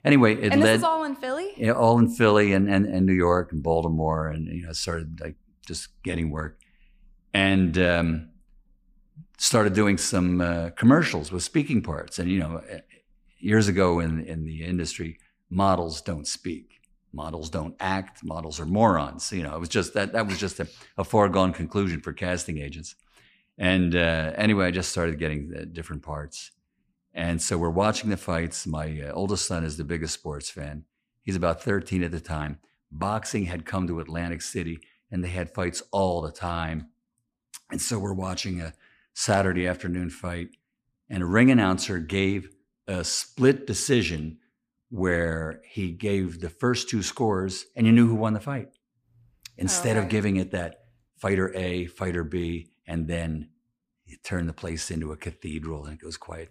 anyway it was all in philly you know, all in philly and, and, and new york and baltimore and you i know, started like just getting work and um, started doing some uh, commercials with speaking parts and you know years ago in, in the industry models don't speak models don't act models are morons you know it was just that that was just a, a foregone conclusion for casting agents and uh, anyway i just started getting the different parts and so we're watching the fights. My uh, oldest son is the biggest sports fan. He's about 13 at the time. Boxing had come to Atlantic City and they had fights all the time. And so we're watching a Saturday afternoon fight, and a ring announcer gave a split decision where he gave the first two scores and you knew who won the fight instead okay. of giving it that fighter A, fighter B, and then. You turn the place into a cathedral, and it goes quiet